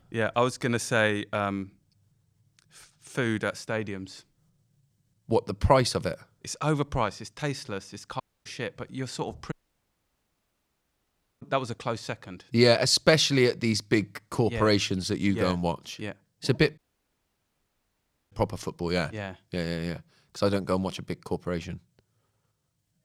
Yeah, I was gonna say. Um, Food at stadiums. What the price of it? It's overpriced, it's tasteless, it's cardboard shit, but you're sort of prisoner. would that was a close second. Yeah, especially at these big corporations yeah. that you yeah. go and watch. Yeah. It's a bit watch. Proper football, yeah. Yeah. Yeah, yeah, yeah. Because I don't go and watch a big corporation.